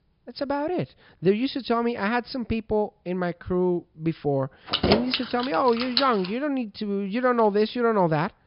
That's about it. They used to tell me, I had some people in my crew before, and they used to tell me, Oh, you're young. You don't need to, you don't know this, you don't know that.